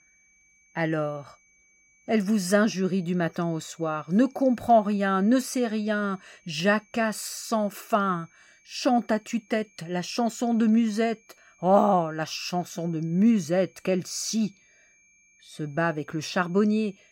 Alors, elle vous injurie du matin au soir, ne comprend rien, ne sait rien, jacasse sans fin, chante à tue-tête la chanson de musette, oh, la chanson de musette, quelle scie! Se bat avec le charbonnier,